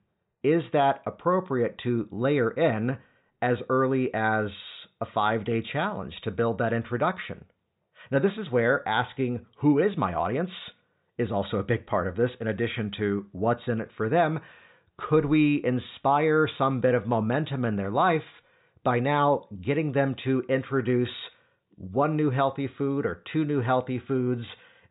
Is that appropriate to layer in as early as a five day challenge to build that introduction? Now, this is where asking who is my audience is also a big part of this, in addition to what's in it for them. Could we inspire some bit of momentum in their life by now getting them to introduce? One new healthy food or two new healthy foods,